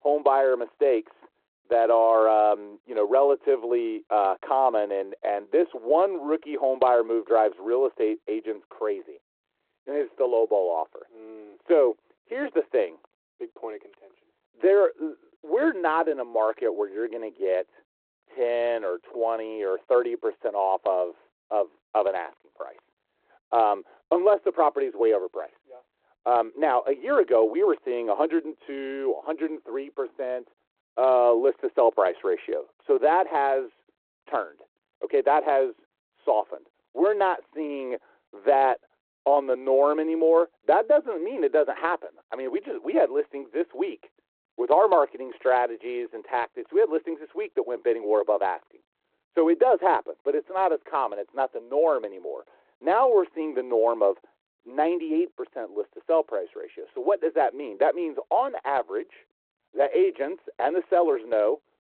home buyer mistakes that are, um, you know, relatively, uh, common and, and this one rookie homebuyer move drives real estate agents crazy and it's the low ball offer. Mm. So here's the thing. Big point of contention. There, we're not in a market where you're going to get 10 or 20 or 30% off of, of, of an asking price. Um, unless the property is way overpriced. Yeah. Um, now a year ago we were seeing 102 103% uh, list to sell price ratio so that has turned okay that has softened we're not seeing that on the norm anymore that doesn't mean it doesn't happen i mean we just we had listings this week with our marketing strategies and tactics we had listings this week that went bidding war above asking so it does happen but it's not as common it's not the norm anymore now we're seeing the norm of 98% list to sell price ratio so what does that mean that means on average the agents and the sellers know